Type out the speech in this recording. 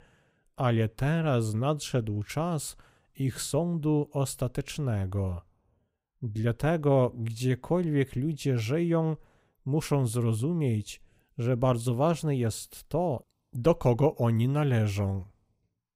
ale teraz nadszedł czas ich sądu ostatecznego. Dlatego, gdziekolwiek ludzie żyją, muszą zrozumieć, że bardzo ważne jest to, do kogo oni należą.